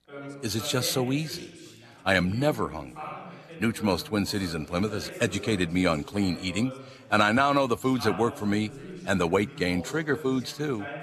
is it's just so easy. I am never hungry. Nutrimost Twin Cities in Plymouth has educated me on clean eating and I now know the foods that work for me and the weight gain trigger foods too